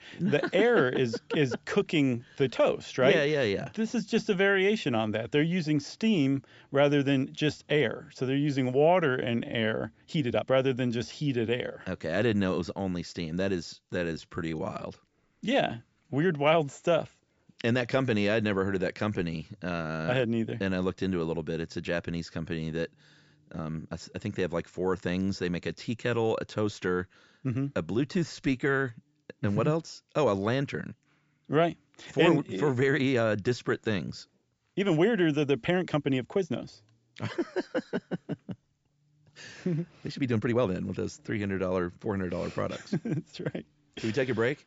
the air is is cooking the toast, right? Yeah, yeah, yeah. This is just a variation on that. They're using steam rather than just air. So they're using water and air heated up rather than just heated air. Okay, I didn't know it was only steam. That is that is pretty wild. Yeah. Weird, wild stuff. And that company, I'd never heard of that company. Uh, I hadn't either. And I looked into it a little bit. It's a Japanese company that um, I, I think they have like four things. They make a tea kettle, a toaster, mm-hmm. a Bluetooth speaker, and mm-hmm. what else? Oh, a lantern. Right. For, and, for yeah. very uh, disparate things. Even weirder, they the parent company of Quiznos. they should be doing pretty well then with those $300, $400 products. That's right. Can we take a break?